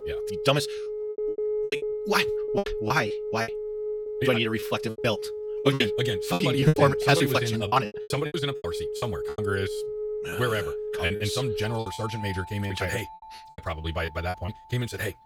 yeah the dumbest like why Why? Why? Why? Do I, I need a reflective belt again, when my again fucking was uniform in, has was reflection a, on it? Somebody was in a power seat somewhere, Congress, wherever, Congress. and and some general or sergeant major came in and said, "Hey, yeah, probably by by that point, came in and said, Hey,